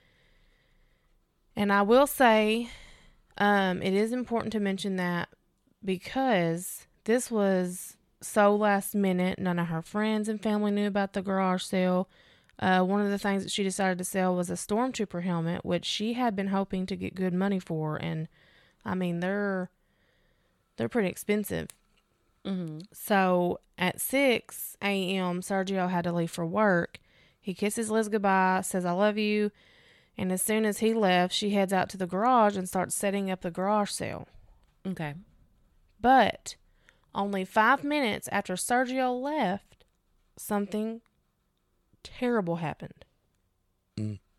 And I will say, um, it is important to mention that because this was so last minute, none of her friends and family knew about the garage sale. Uh, one of the things that she decided to sell was a stormtrooper helmet, which she had been hoping to get good money for, and I mean they're they're pretty expensive. Mm-hmm. So at six a.m. Sergio had to leave for work. He kisses Liz goodbye, says I love you, and as soon as he left, she heads out to the garage and starts setting up the garage sale. Okay, but only five minutes after Sergio left, something terrible happened.